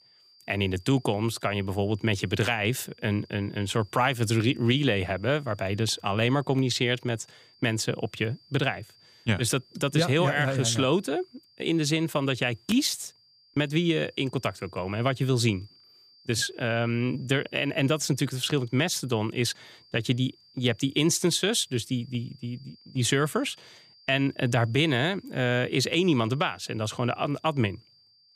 En in de toekomst kan je bijvoorbeeld met je bedrijf een, een, een soort private re- relay hebben, waarbij je dus alleen maar communiceert met mensen op je bedrijf. Ja. Dus dat, dat is ja, heel ja, erg gesloten. Ja, ja, ja. In de zin van dat jij kiest met wie je in contact wil komen en wat je wil zien. Dus um, er, en, en dat is natuurlijk het verschil met Mastodon. is dat je die, je hebt die instances, dus die, die, die, die, die servers. En daarbinnen uh, is één iemand de baas. En dat is gewoon de admin.